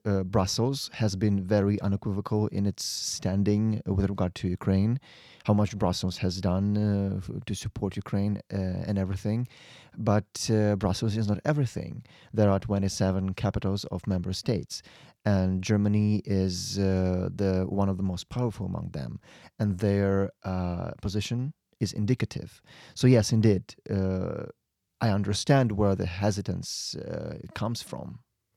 uh, Brussels has been very unequivocal in its standing with regard to Ukraine, how much Brussels has done uh, to support Ukraine uh, and everything. But uh, Brussels is not everything, there are 27 capitals of member states. And Germany is uh, the one of the most powerful among them, and their uh, position is indicative. So, yes, indeed, uh, I understand where the hesitance uh, comes from